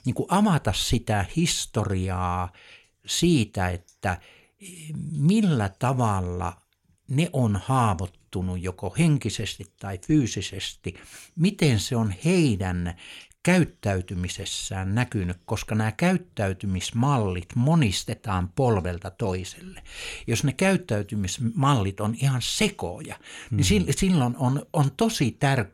niin kuin avata sitä historiaa siitä, että millä tavalla ne on haavoittunut joko henkisesti tai fyysisesti, miten se on heidän käyttäytymisessään näkynyt, koska nämä käyttäytymismallit monistetaan polvelta toiselle. Jos ne käyttäytymismallit on ihan sekoja, mm. niin silloin on, on tosi